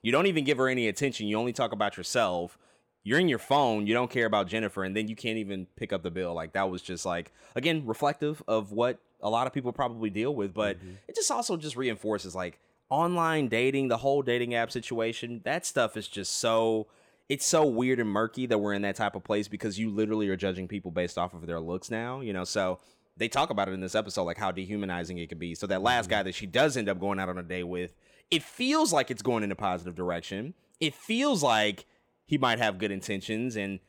you don't even give her any attention you only talk about yourself you're in your phone you don't care about Jennifer and then you can't even pick up the bill like that was just like again reflective of what a lot of people probably deal with but mm-hmm. it just also just reinforces like Online dating, the whole dating app situation, that stuff is just so it's so weird and murky that we're in that type of place because you literally are judging people based off of their looks now, you know. So they talk about it in this episode, like how dehumanizing it could be. So that last mm-hmm. guy that she does end up going out on a date with, it feels like it's going in a positive direction. It feels like he might have good intentions, and